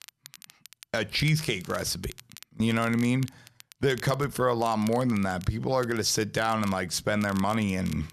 a cheesecake recipe. You know what I mean? They're coming for a lot more than that. People are gonna sit down and like spend their money, and